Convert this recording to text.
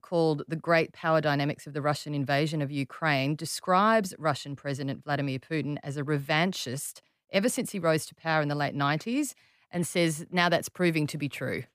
called The Great Power Dynamics of the Russian Invasion of Ukraine describes Russian President Vladimir Putin as a revanchist ever since he rose to power in the late 90s and says now that's proving to be true.